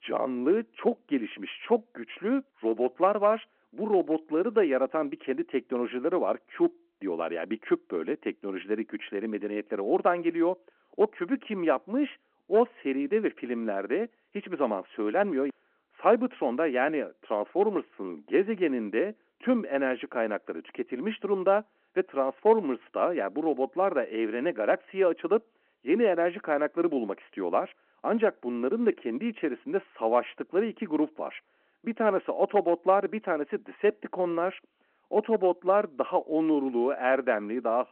Canlı, çok gelişmiş, çok güçlü robotlar var. Bu robotları da yaratan bir kendi teknolojileri var, küp diyorlar ya yani. bir küp böyle teknolojileri, güçleri, medeniyetleri oradan geliyor. O kübü kim yapmış? O seride ve filmlerde hiçbir zaman söylenmiyor. Cybertron'da yani Transformers'ın gezegeninde tüm enerji kaynakları tüketilmiş durumda. Ve Transformers da yani bu robotlar da evrene galaksiye açılıp yeni enerji kaynakları bulmak istiyorlar. Ancak bunların da kendi içerisinde savaştıkları iki grup var. Bir tanesi otobotlar bir tanesi Decepticonlar. Otobotlar daha onurlu, erdemli, daha